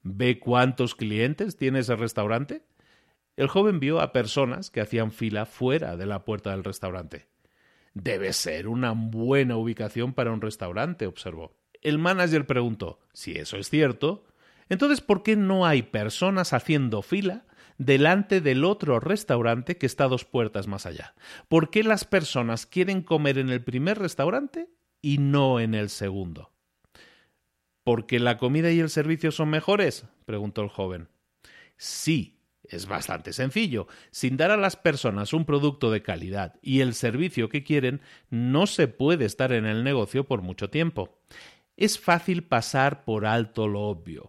¿Ve cuántos clientes tiene ese restaurante? El joven vio a personas que hacían fila fuera de la puerta del restaurante. Debe ser una buena ubicación para un restaurante, observó. El manager preguntó: Si eso es cierto, entonces, ¿por qué no hay personas haciendo fila delante del otro restaurante que está dos puertas más allá? ¿Por qué las personas quieren comer en el primer restaurante y no en el segundo? ¿Porque la comida y el servicio son mejores? preguntó el joven. Sí. Es bastante sencillo. Sin dar a las personas un producto de calidad y el servicio que quieren, no se puede estar en el negocio por mucho tiempo. Es fácil pasar por alto lo obvio.